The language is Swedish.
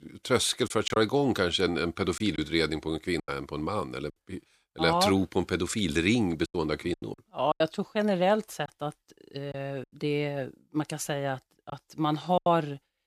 tröskel för att köra igång kanske en, en pedofilutredning på en kvinna än på en man eller, eller ja. att tro på en pedofilring bestående av kvinnor. Ja, jag tror generellt sett att eh, det, man kan säga att, att man har eh,